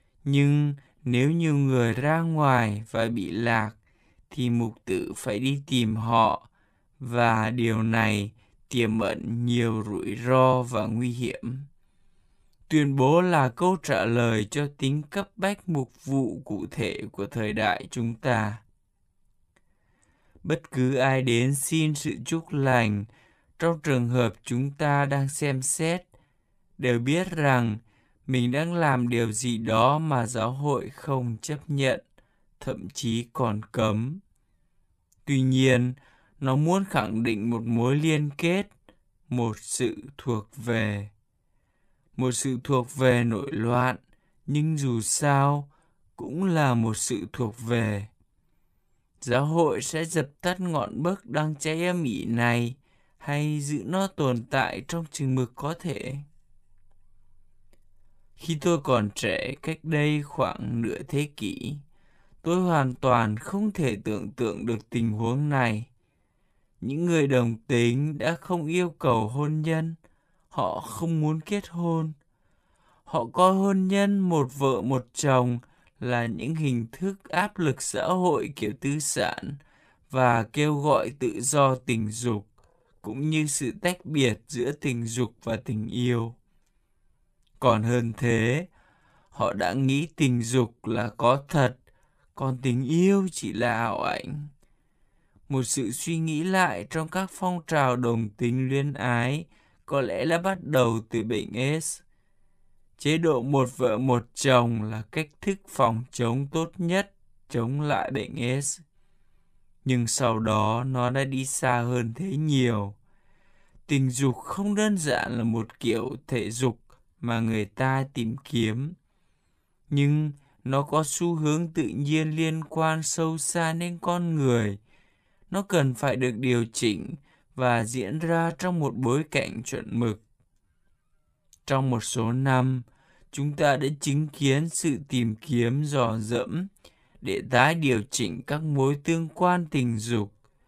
Nhưng nếu nhiều người ra ngoài và bị lạc, thì mục tử phải đi tìm họ, và điều này tiềm ẩn nhiều rủi ro và nguy hiểm tuyên bố là câu trả lời cho tính cấp bách mục vụ cụ thể của thời đại chúng ta bất cứ ai đến xin sự chúc lành trong trường hợp chúng ta đang xem xét đều biết rằng mình đang làm điều gì đó mà giáo hội không chấp nhận thậm chí còn cấm tuy nhiên nó muốn khẳng định một mối liên kết một sự thuộc về một sự thuộc về nội loạn nhưng dù sao cũng là một sự thuộc về giáo hội sẽ dập tắt ngọn bức đang cháy âm ỉ này hay giữ nó tồn tại trong chừng mực có thể khi tôi còn trẻ cách đây khoảng nửa thế kỷ Tôi hoàn toàn không thể tưởng tượng được tình huống này. Những người đồng tính đã không yêu cầu hôn nhân, họ không muốn kết hôn. Họ coi hôn nhân một vợ một chồng là những hình thức áp lực xã hội kiểu tư sản và kêu gọi tự do tình dục cũng như sự tách biệt giữa tình dục và tình yêu. Còn hơn thế, họ đã nghĩ tình dục là có thật, còn tình yêu chỉ là ảo ảnh. Một sự suy nghĩ lại trong các phong trào đồng tính luyến ái có lẽ là bắt đầu từ bệnh S. Chế độ một vợ một chồng là cách thức phòng chống tốt nhất chống lại bệnh S nhưng sau đó nó đã đi xa hơn thế nhiều. Tình dục không đơn giản là một kiểu thể dục mà người ta tìm kiếm, nhưng nó có xu hướng tự nhiên liên quan sâu xa đến con người, nó cần phải được điều chỉnh và diễn ra trong một bối cảnh chuẩn mực. Trong một số năm, chúng ta đã chứng kiến sự tìm kiếm dò dẫm để tái điều chỉnh các mối tương quan tình dục,